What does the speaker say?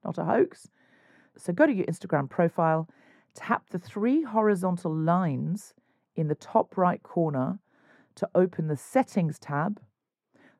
not a hoax. So go to your Instagram profile, tap the three horizontal lines in the top right corner to open the settings tab,